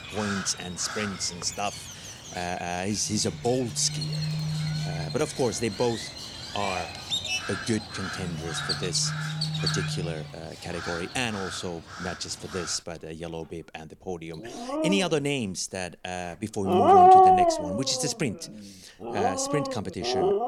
points and sprints and stuff. Uh, he's, he's a bold skier. Uh, but of course they both are a good contenders for this particular uh, category and also not just for this but the uh, yellow bib and the podium any other names that uh, before we move on to the next one which is the sprint uh, sprint competition